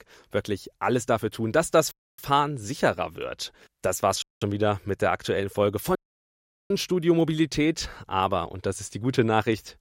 wirklich alles dafür tun, dass das Fahren sicherer wird. Das war schon wieder mit der aktuellen Folge von Studiomobilität. Aber, und das ist die gute Nachricht,